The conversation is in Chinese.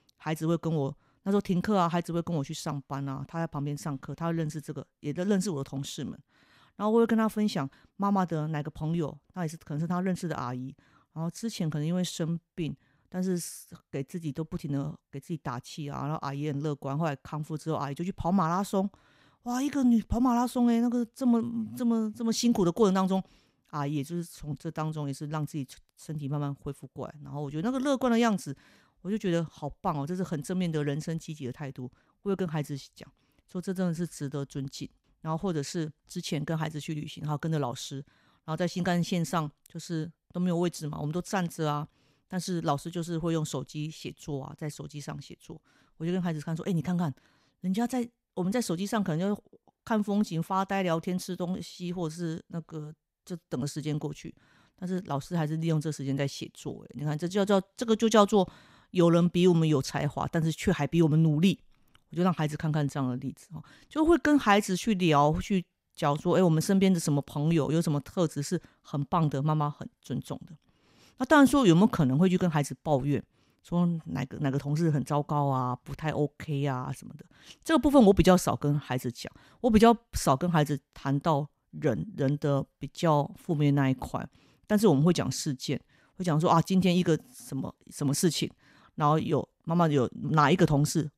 孩子会跟我。那时候停课啊，孩子会跟我去上班啊，他在旁边上课，他會认识这个，也都认识我的同事们。然后我会跟他分享妈妈的哪个朋友，那也是可能是他认识的阿姨。然后之前可能因为生病，但是给自己都不停的给自己打气啊。然后阿姨很乐观，后来康复之后，阿姨就去跑马拉松。哇，一个女跑马拉松哎、欸，那个这么这么这么辛苦的过程当中，阿姨也就是从这当中也是让自己身体慢慢恢复过来。然后我觉得那个乐观的样子。我就觉得好棒哦，这是很正面的人生积极的态度。我有跟孩子讲，说这真的是值得尊敬。然后或者是之前跟孩子去旅行，然后跟着老师，然后在新干线上就是都没有位置嘛，我们都站着啊。但是老师就是会用手机写作啊，在手机上写作。我就跟孩子看说，哎，你看看人家在我们在手机上可能就看风景、发呆、聊天、吃东西，或者是那个就等个时间过去。但是老师还是利用这时间在写作诶。你看这叫叫这个就叫做。有人比我们有才华，但是却还比我们努力，我就让孩子看看这样的例子啊，就会跟孩子去聊，去讲说，哎，我们身边的什么朋友有什么特质是很棒的，妈妈很尊重的。那当然说有没有可能会去跟孩子抱怨，说哪个哪个同事很糟糕啊，不太 OK 啊什么的。这个部分我比较少跟孩子讲，我比较少跟孩子谈到人人的比较负面那一块，但是我们会讲事件，会讲说啊，今天一个什么什么事情。然后有妈妈有哪一个同事